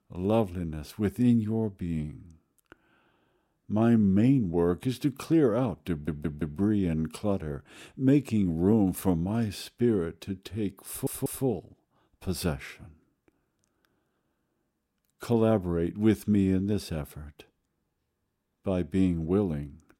loveliness within your being. My main work is to clear out debris and clutter, making room for my spirit to take full possession. Collaborate with me in this effort by being willing